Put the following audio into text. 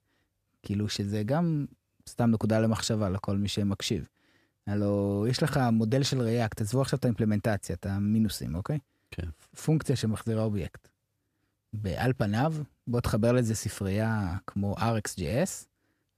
כאילו שזה גם סתם נקודה למחשבה לכל מי שמקשיב. הלו, יש לך מודל של ריאקט, עזבו עכשיו את האימפלמנטציה כן. פונקציה שמחזירה אובייקט. בעל פניו, בוא תחבר לזה ספרייה כמו RxJS,